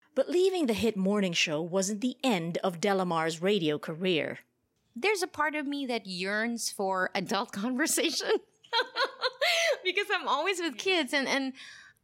But leaving the hit morning show wasn't the end of Delamar's radio career. There's a part of me that yearns for adult conversation because I'm always with kids and, and